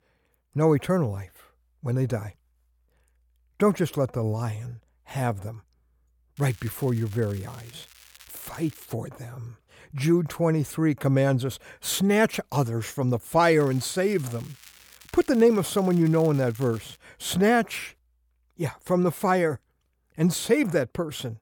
no eternal life when they die. Don't just let the lion have them right before your very eyes. Fight for them. Jude 23 commands us, snatch others from the fire and save them. Put the name of someone you know in that verse. Snatch, yeah, from the fire and save that person.